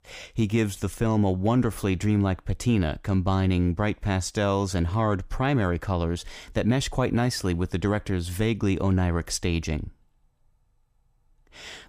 He gives the film a wonderfully dreamlike patina, combining bright pastels and hard primary colors that mesh quite nicely with the director's vaguely oneiric staging.